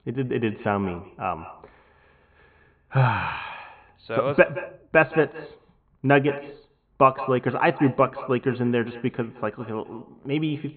It did. It did sound mean. Um. So, so be, best fits Nuggets, Bucks, Lakers. I threw Bucks, Lakers in there just because it's like, maybe if you